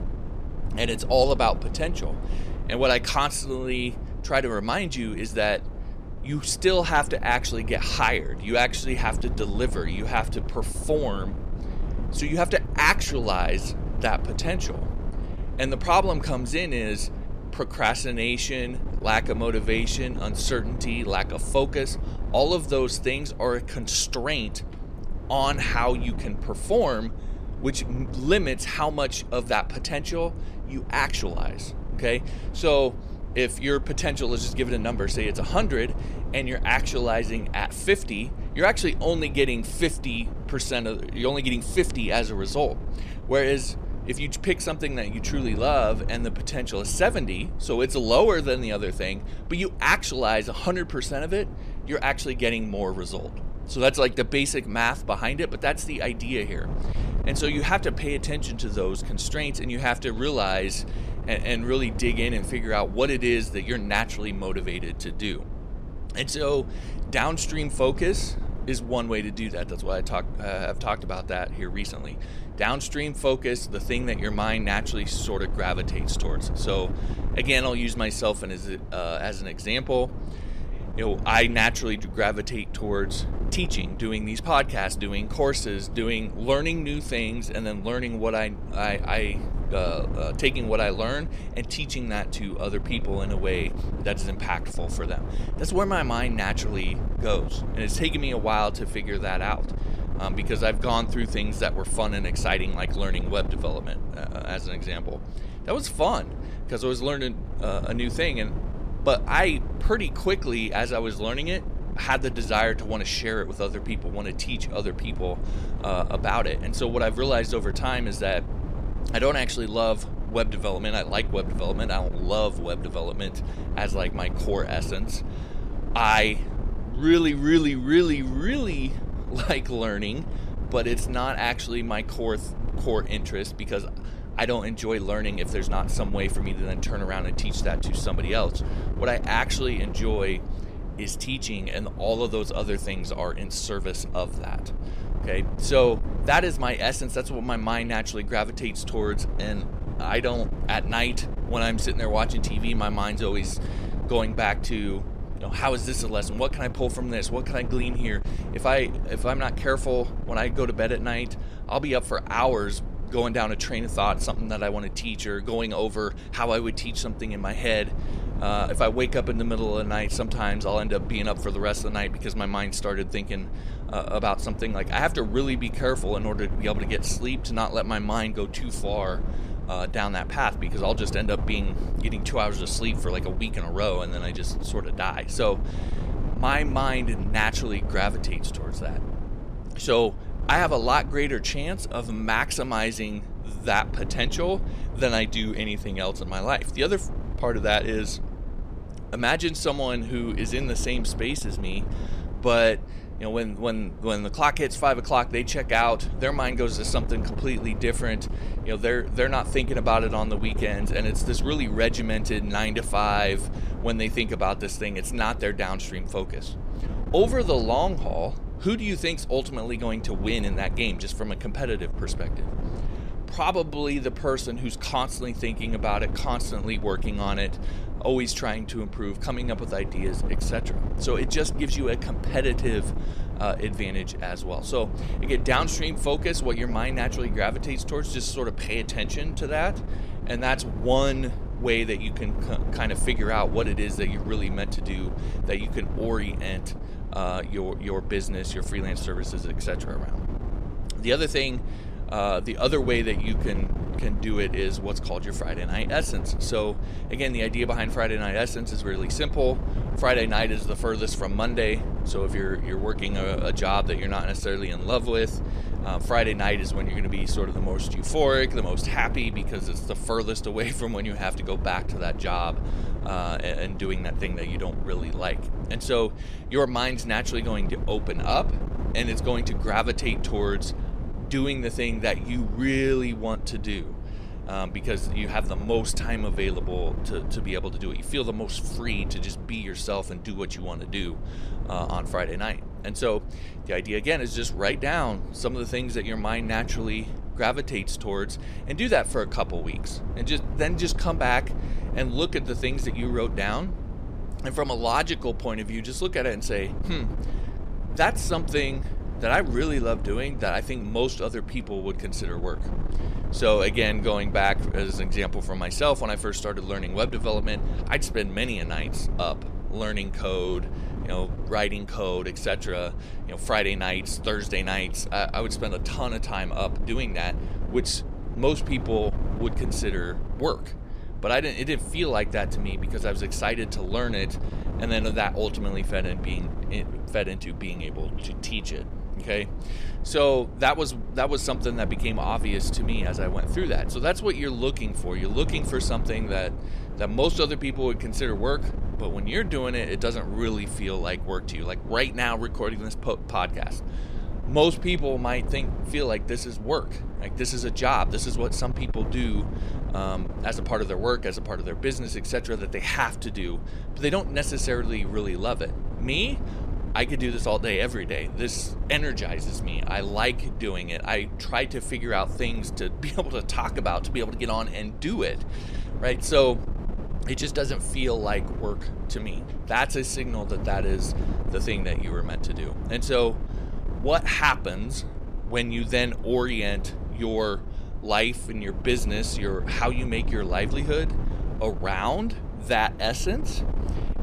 And it's all about potential. And what I constantly try to remind you is that you still have to actually get hired. You actually have to deliver. You have to perform. So you have to actualize that potential. And the problem comes in is procrastination, lack of motivation, uncertainty, lack of focus, all of those things are a constraint on how you can perform which limits how much of that potential you actualize okay so if your potential is just give it a number say it's 100 and you're actualizing at 50 you're actually only getting 50% of you're only getting 50 as a result whereas if you pick something that you truly love and the potential is 70 so it's lower than the other thing but you actualize 100% of it you're actually getting more result so that's like the basic math behind it but that's the idea here. And so you have to pay attention to those constraints and you have to realize and, and really dig in and figure out what it is that you're naturally motivated to do. And so downstream focus is one way to do that. That's why I talk uh, I've talked about that here recently. Downstream focus, the thing that your mind naturally sort of gravitates towards. So again, I'll use myself and as uh, as an example. You know, I naturally gravitate towards teaching doing these podcasts doing courses doing learning new things and then learning what i i i uh, uh, taking what i learn and teaching that to other people in a way that is impactful for them that's where my mind naturally goes and it's taken me a while to figure that out um, because i've gone through things that were fun and exciting like learning web development uh, as an example that was fun because i was learning uh, a new thing and but i pretty quickly as i was learning it had the desire to want to share it with other people, want to teach other people uh, about it, and so what I've realized over time is that I don't actually love web development. I like web development. I don't love web development as like my core essence. I really, really, really, really like learning, but it's not actually my core th- core interest because I don't enjoy learning if there's not some way for me to then turn around and teach that to somebody else. What I actually enjoy. Is teaching and all of those other things are in service of that okay so that is my essence that's what my mind naturally gravitates towards and i don't at night when i'm sitting there watching tv my mind's always going back to you know how is this a lesson what can i pull from this what can i glean here if i if i'm not careful when i go to bed at night i'll be up for hours going down a train of thought something that i want to teach or going over how i would teach something in my head uh, if I wake up in the middle of the night, sometimes I'll end up being up for the rest of the night because my mind started thinking uh, about something. Like I have to really be careful in order to be able to get sleep to not let my mind go too far uh, down that path, because I'll just end up being getting two hours of sleep for like a week in a row, and then I just sort of die. So my mind naturally gravitates towards that. So I have a lot greater chance of maximizing that potential than I do anything else in my life. The other f- Part of that is, imagine someone who is in the same space as me, but you know when, when, when the clock hits five o'clock, they check out, their mind goes to something completely different. You know they're, they're not thinking about it on the weekends, and it's this really regimented nine to five when they think about this thing. It's not their downstream focus. Over the long haul, who do you think's ultimately going to win in that game, just from a competitive perspective? Probably the person who's constantly thinking about it, constantly working on it, always trying to improve, coming up with ideas, etc. So it just gives you a competitive uh, advantage as well. So again, downstream focus—what your mind naturally gravitates towards—just sort of pay attention to that, and that's one way that you can c- kind of figure out what it is that you're really meant to do. That you can orient uh, your your business, your freelance services, etc. Around the other thing. Uh, the other way that you can can do it is what's called your Friday night essence. So again, the idea behind Friday night essence is really simple. Friday night is the furthest from Monday. So if you're you're working a, a job that you're not necessarily in love with, um, Friday night is when you're going to be sort of the most euphoric, the most happy because it's the furthest away from when you have to go back to that job uh, and, and doing that thing that you don't really like. And so your mind's naturally going to open up and it's going to gravitate towards. Doing the thing that you really want to do um, because you have the most time available to, to be able to do it. You feel the most free to just be yourself and do what you want to do uh, on Friday night. And so the idea again is just write down some of the things that your mind naturally gravitates towards and do that for a couple weeks. And just then just come back and look at the things that you wrote down. And from a logical point of view, just look at it and say, hmm, that's something that i really love doing that i think most other people would consider work so again going back as an example for myself when i first started learning web development i'd spend many a nights up learning code you know writing code et cetera you know friday nights thursday nights I, I would spend a ton of time up doing that which most people would consider work but i didn't it didn't feel like that to me because i was excited to learn it and then that ultimately fed, in being, fed into being able to teach it Okay, so that was that was something that became obvious to me as I went through that. So that's what you're looking for. You're looking for something that that most other people would consider work, but when you're doing it, it doesn't really feel like work to you. Like right now, recording this podcast, most people might think feel like this is work, like this is a job. This is what some people do um, as a part of their work, as a part of their business, etc. That they have to do, but they don't necessarily really love it. Me. I could do this all day, every day. This energizes me. I like doing it. I try to figure out things to be able to talk about, to be able to get on and do it. Right. So it just doesn't feel like work to me. That's a signal that that is the thing that you were meant to do. And so, what happens when you then orient your life and your business, your how you make your livelihood around that essence?